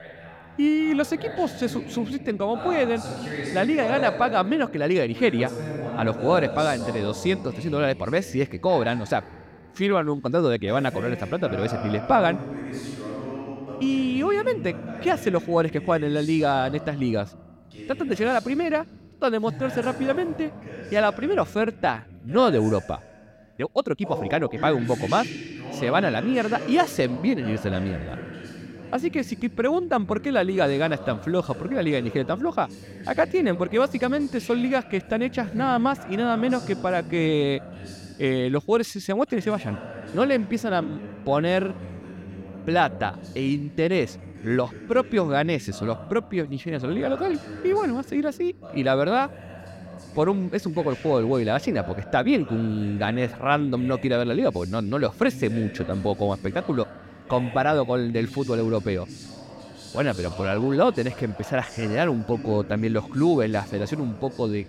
Y los equipos se subsisten como pueden. La liga de Ghana paga menos que la liga de Nigeria. A los jugadores paga entre 200 y 300 dólares por mes si es que cobran. O sea, firman un contrato de que van a cobrar esta plata, pero a veces ni les pagan. Y obviamente, ¿qué hacen los jugadores que juegan en, la liga, en estas ligas? Tratan de llegar a la primera, tratan de mostrarse rápidamente y a la primera oferta, no de Europa, de otro equipo africano que paga un poco más. Se van a la mierda y hacen bien en irse a la mierda. Así que si te preguntan por qué la liga de Gana es tan floja por qué la liga de Nigeria es tan floja... Acá tienen, porque básicamente son ligas que están hechas nada más y nada menos que para que eh, los jugadores se muestren y se vayan. No le empiezan a poner plata e interés los propios ganeses o los propios nigerianos a la liga local. Y bueno, va a seguir así. Y la verdad... Por un, es un poco el juego del huevo y la gallina, porque está bien que un ganés random no quiera ver la liga, porque no, no le ofrece mucho tampoco como espectáculo comparado con el del fútbol europeo. Bueno, pero por algún lado tenés que empezar a generar un poco también los clubes, la federación, un poco de